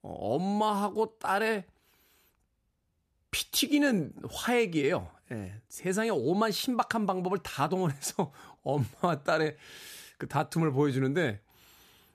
엄마하고 딸의 피튀기는 화액이에요. 네. 세상에 오만 신박한 방법을 다 동원해서 엄마와 딸의 그 다툼을 보여주는데,